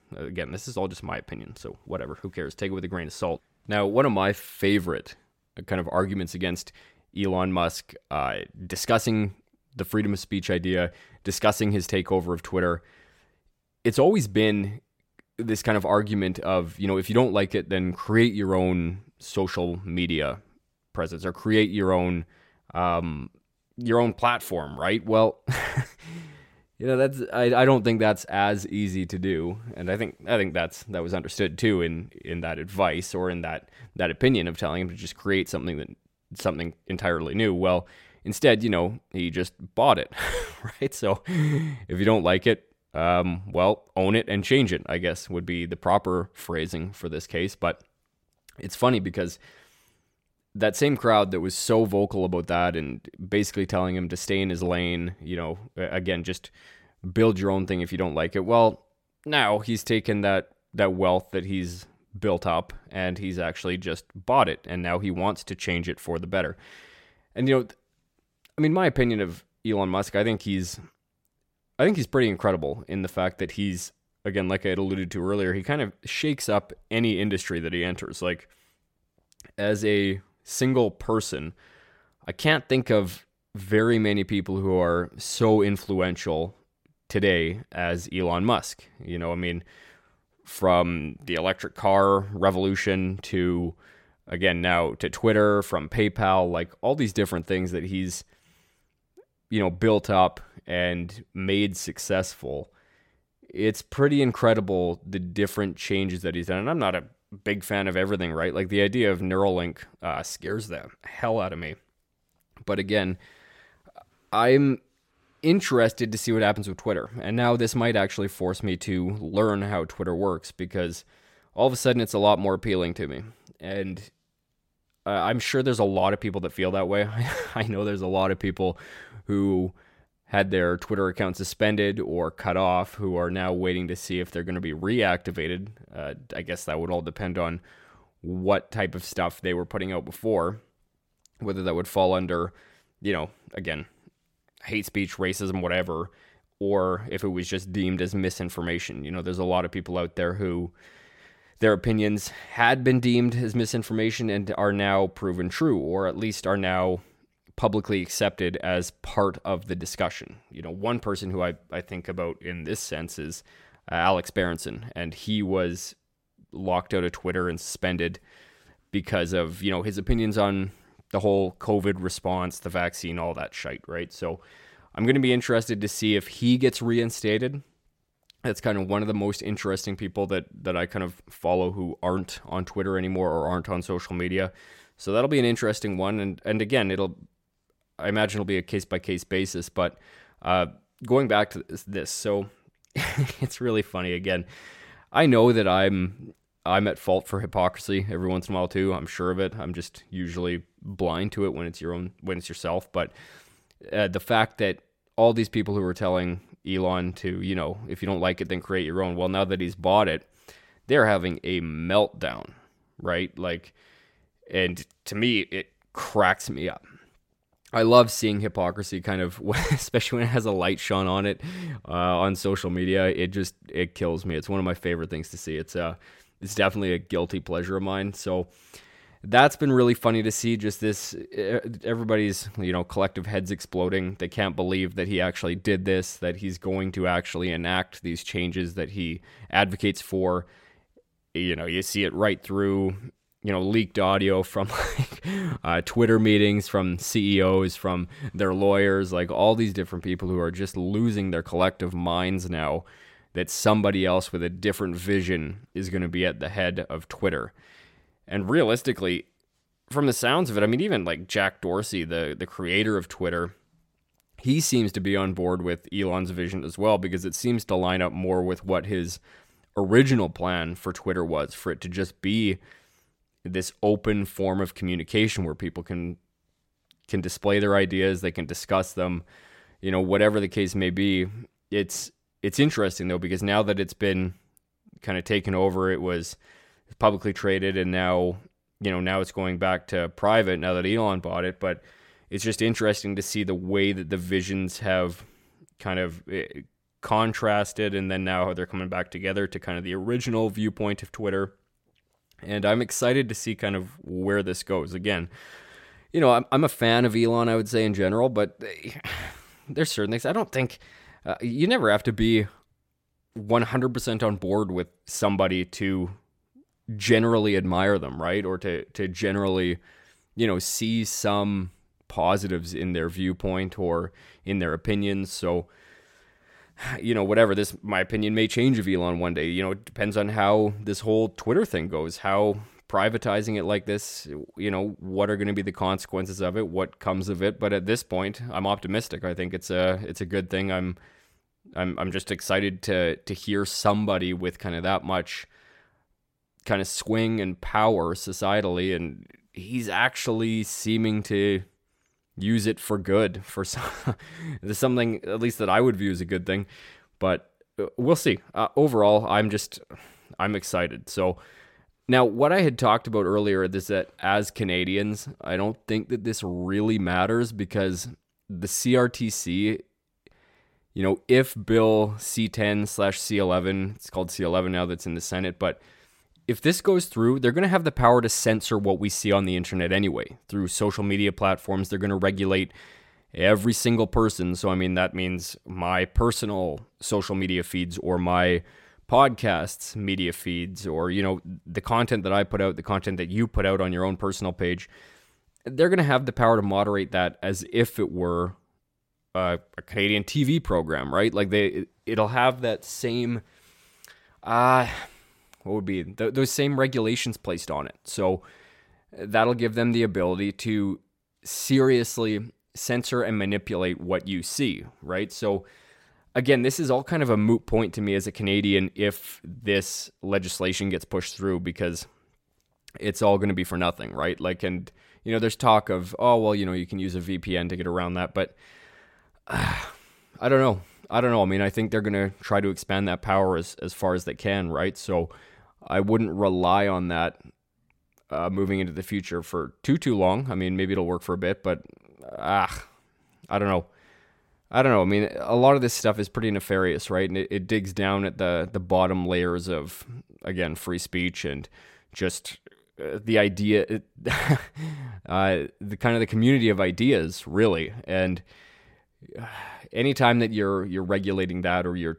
Again, this is all just my opinion. So, whatever. Who cares? Take it with a grain of salt. Now, one of my favorite kind of arguments against Elon Musk uh, discussing the freedom of speech idea, discussing his takeover of Twitter, it's always been this kind of argument of, you know, if you don't like it, then create your own social media presence or create your own. Um, your own platform right well you know that's I, I don't think that's as easy to do and i think i think that's that was understood too in in that advice or in that that opinion of telling him to just create something that something entirely new well instead you know he just bought it right so if you don't like it um well own it and change it i guess would be the proper phrasing for this case but it's funny because that same crowd that was so vocal about that and basically telling him to stay in his lane, you know, again, just build your own thing if you don't like it. Well, now he's taken that that wealth that he's built up and he's actually just bought it, and now he wants to change it for the better. And you know, I mean, my opinion of Elon Musk, I think he's, I think he's pretty incredible in the fact that he's again, like I had alluded to earlier, he kind of shakes up any industry that he enters, like as a. Single person, I can't think of very many people who are so influential today as Elon Musk. You know, I mean, from the electric car revolution to again now to Twitter, from PayPal, like all these different things that he's, you know, built up and made successful. It's pretty incredible the different changes that he's done. And I'm not a Big fan of everything, right? Like the idea of Neuralink uh, scares the hell out of me. But again, I'm interested to see what happens with Twitter. And now this might actually force me to learn how Twitter works because all of a sudden it's a lot more appealing to me. And uh, I'm sure there's a lot of people that feel that way. I know there's a lot of people who had their Twitter account suspended or cut off who are now waiting to see if they're going to be reactivated uh, I guess that would all depend on what type of stuff they were putting out before whether that would fall under you know again hate speech racism whatever or if it was just deemed as misinformation you know there's a lot of people out there who their opinions had been deemed as misinformation and are now proven true or at least are now publicly accepted as part of the discussion. You know, one person who I, I think about in this sense is uh, Alex Berenson, and he was locked out of Twitter and suspended because of, you know, his opinions on the whole COVID response, the vaccine, all that shite, right? So I'm going to be interested to see if he gets reinstated. That's kind of one of the most interesting people that, that I kind of follow who aren't on Twitter anymore or aren't on social media. So that'll be an interesting one, and, and again, it'll... I imagine it'll be a case by case basis, but uh, going back to this, this so it's really funny. Again, I know that I'm I'm at fault for hypocrisy every once in a while too. I'm sure of it. I'm just usually blind to it when it's your own when it's yourself. But uh, the fact that all these people who were telling Elon to you know if you don't like it then create your own well now that he's bought it they're having a meltdown, right? Like, and to me it cracks me up. I love seeing hypocrisy, kind of, especially when it has a light shone on it, uh, on social media. It just it kills me. It's one of my favorite things to see. It's a, it's definitely a guilty pleasure of mine. So that's been really funny to see. Just this, everybody's you know collective heads exploding. They can't believe that he actually did this. That he's going to actually enact these changes that he advocates for. You know, you see it right through. You know, leaked audio from like, uh, Twitter meetings, from CEOs, from their lawyers, like all these different people who are just losing their collective minds now. That somebody else with a different vision is going to be at the head of Twitter. And realistically, from the sounds of it, I mean, even like Jack Dorsey, the the creator of Twitter, he seems to be on board with Elon's vision as well because it seems to line up more with what his original plan for Twitter was, for it to just be this open form of communication where people can can display their ideas, they can discuss them, you know, whatever the case may be. It's it's interesting though because now that it's been kind of taken over, it was publicly traded and now, you know, now it's going back to private now that Elon bought it, but it's just interesting to see the way that the visions have kind of contrasted and then now they're coming back together to kind of the original viewpoint of Twitter and i'm excited to see kind of where this goes again you know i'm i'm a fan of elon i would say in general but they, there's certain things i don't think uh, you never have to be 100% on board with somebody to generally admire them right or to, to generally you know see some positives in their viewpoint or in their opinions so you know whatever this my opinion may change of Elon one day you know it depends on how this whole twitter thing goes how privatizing it like this you know what are going to be the consequences of it what comes of it but at this point i'm optimistic i think it's a it's a good thing i'm i'm i'm just excited to to hear somebody with kind of that much kind of swing and power societally and he's actually seeming to use it for good for some, is something at least that i would view as a good thing but we'll see uh, overall i'm just i'm excited so now what i had talked about earlier is that as canadians i don't think that this really matters because the crtc you know if bill c10 slash c11 it's called c11 now that's in the senate but if this goes through, they're going to have the power to censor what we see on the internet anyway, through social media platforms they're going to regulate every single person. So I mean that means my personal social media feeds or my podcasts media feeds or you know the content that I put out, the content that you put out on your own personal page, they're going to have the power to moderate that as if it were a, a Canadian TV program, right? Like they it, it'll have that same uh what would be Th- those same regulations placed on it. so that'll give them the ability to seriously censor and manipulate what you see, right? so again, this is all kind of a moot point to me as a canadian if this legislation gets pushed through because it's all going to be for nothing, right? like, and, you know, there's talk of, oh, well, you know, you can use a vpn to get around that, but uh, i don't know. i don't know. i mean, i think they're going to try to expand that power as, as far as they can, right? so I wouldn't rely on that uh, moving into the future for too too long. I mean, maybe it'll work for a bit, but ah, uh, I don't know. I don't know. I mean, a lot of this stuff is pretty nefarious, right? And it, it digs down at the, the bottom layers of again free speech and just uh, the idea, it, uh, the kind of the community of ideas, really. And uh, anytime that you're you're regulating that or